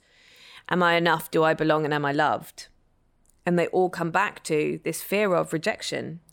Am I enough? Do I belong? And am I loved? And they all come back to this fear of rejection.